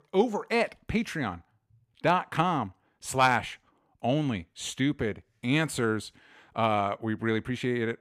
over at patreon.com slash only stupid answers. Uh, we really appreciate it